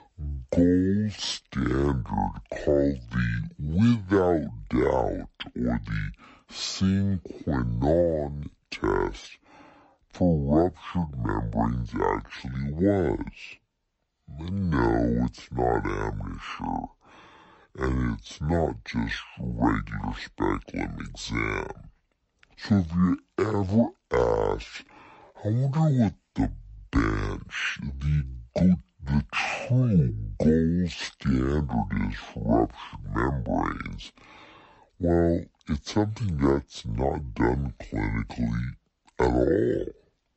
gold standard called the without doubt or the synquinon test for ruptured membranes actually was. No, it's not amnesia, and it's not just regular speculum exam. So if you're ever asked, I wonder what the bench, the, go- the true gold standard is for ruptured membranes. Well, it's something that's not done clinically at all,